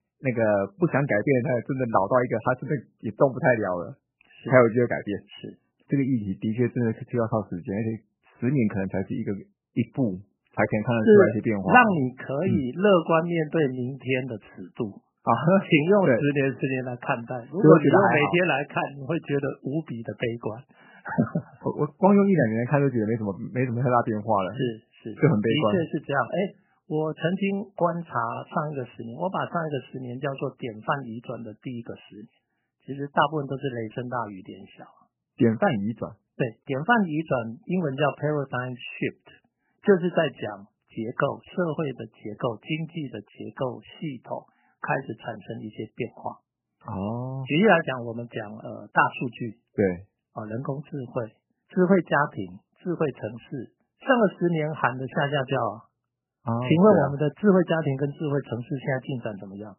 那个不想改变，他真的老到一个，他真的也动不太了了，才有机会改变。是这个议题的确真的需要靠时间，而且十年可能才是一个一步，才可能看得出来一些变化，让你可以乐观面对明天的尺度。嗯啊，请用十年十年来看待。如果用每天来看，你会觉得无比的悲观。我光用一两年来看都觉得没什么，没什么太大变化了。是是，是很悲的确是这样。哎，我曾经观察上一个十年，我把上一个十年叫做典范移转的第一个十年。其实大部分都是雷声大雨点小。典范移转，对，典范移转，英文叫 paradigm shift，就是在讲结构、社会的结构、经济的结构、系统。开始产生一些变化哦。举例来讲，我们讲呃大数据，对哦、呃，人工智慧、智慧家庭、智慧城市，上个十年喊的下下叫啊。哦、请问我们的智慧家庭跟智慧城市现在进展怎么